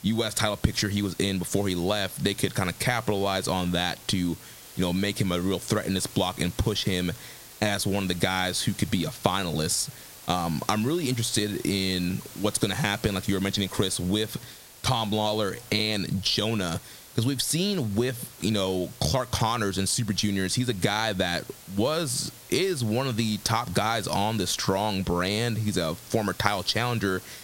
US title picture he was in before he left. They could kind of capitalize on that to you know make him a real threat in this block and push him as one of the guys who could be a finalist. I am um, really interested in what's gonna happen, like you were mentioning, Chris, with Tom Lawler and Jonah. Because we've seen with you know Clark Connors and Super Juniors, he's a guy that was is one of the top guys on the Strong brand. He's a former title challenger,